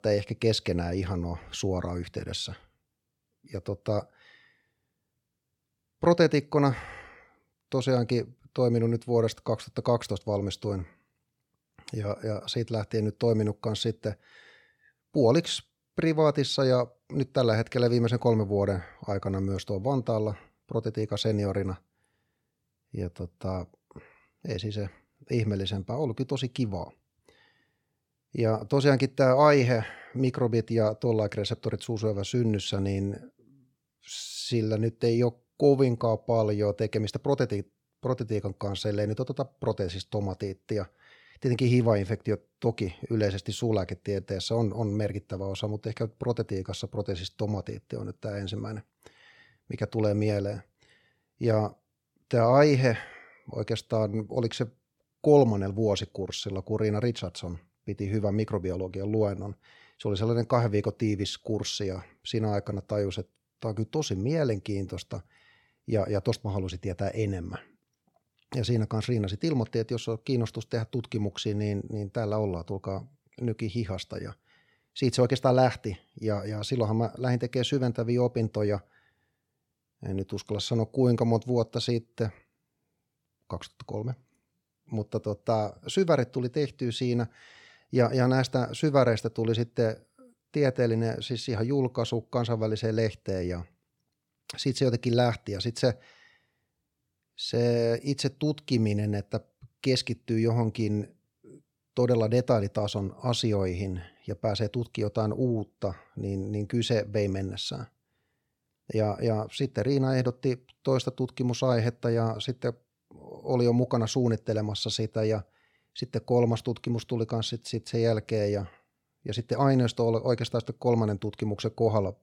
ei ehkä keskenään ihan ole suoraan yhteydessä. Ja tota, protetikkona tosiaankin toiminut nyt vuodesta 2012 valmistuin ja, ja, siitä lähtien nyt toiminutkaan sitten puoliksi privaatissa ja nyt tällä hetkellä viimeisen kolmen vuoden aikana myös tuo Vantaalla protetiikan seniorina. Ja tota, ei siis se ihmeellisempää. Oli kyllä tosi kivaa. Ja tosiaankin tämä aihe, mikrobit ja tuollaiset reseptorit synnyssä, niin sillä nyt ei ole kovinkaan paljon tekemistä proteti- protetiikan kanssa, ellei nyt oteta proteesistomatiittia. Tietenkin infektio toki yleisesti suulääketieteessä on, on merkittävä osa, mutta ehkä protetiikassa proteesistomatiitti on nyt tämä ensimmäinen, mikä tulee mieleen. Ja Tämä aihe oikeastaan, oliko se kolmannen vuosikurssilla, kun Riina Richardson piti hyvän mikrobiologian luennon. Se oli sellainen kahden viikon tiivis kurssi ja siinä aikana tajusin, että tämä on kyllä tosi mielenkiintoista ja, ja tuosta haluaisin tietää enemmän. Ja siinä kanssa Riina sitten ilmoitti, että jos on kiinnostus tehdä tutkimuksia, niin, niin täällä ollaan, tulkaa hihasta. Ja siitä se oikeastaan lähti. Ja, ja silloinhan mä lähdin tekemään syventäviä opintoja. En nyt uskalla sanoa kuinka monta vuotta sitten. 2003. Mutta tota, syvärit tuli tehty siinä. Ja, ja, näistä syväreistä tuli sitten tieteellinen, siis ihan julkaisu kansainväliseen lehteen. Ja sitten se jotenkin lähti. Ja sit se, se itse tutkiminen, että keskittyy johonkin todella detailitason asioihin ja pääsee tutkimaan jotain uutta, niin, niin kyse vei mennessään. Ja, ja, sitten Riina ehdotti toista tutkimusaihetta ja sitten oli jo mukana suunnittelemassa sitä ja sitten kolmas tutkimus tuli kanssa sitten sen jälkeen ja, ja sitten aineisto oli oikeastaan sitten kolmannen tutkimuksen kohdalla,